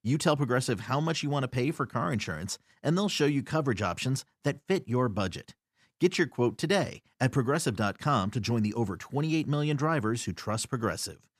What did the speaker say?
You tell Progressive how much you want to pay for car insurance, and they'll show you coverage options that fit your budget. Get your quote today at progressive.com to join the over 28 million drivers who trust Progressive.